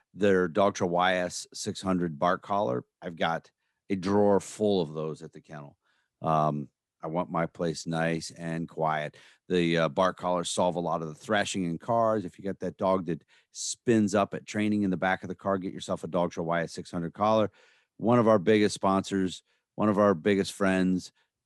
their Dogtra YS 600 bark collar. I've got a drawer full of those at the kennel. Um, I want my place nice and quiet. The uh, bark collars solve a lot of the thrashing in cars. If you got that dog that spins up at training in the back of the car, get yourself a Dogtra YS 600 collar. One of our biggest sponsors, one of our biggest friends,